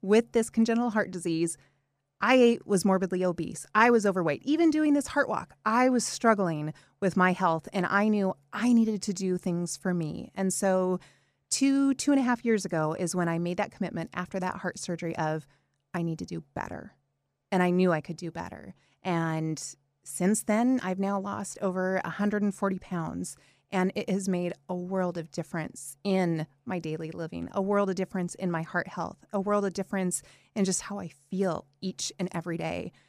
with this congenital heart disease. I was morbidly obese. I was overweight. Even doing this heart walk, I was struggling with my health, and I knew I needed to do things for me. And so, two two and a half years ago is when I made that commitment after that heart surgery of, I need to do better, and I knew I could do better. And since then, I've now lost over one hundred and forty pounds and it has made a world of difference in my daily living a world of difference in my heart health a world of difference in just how i feel each and every day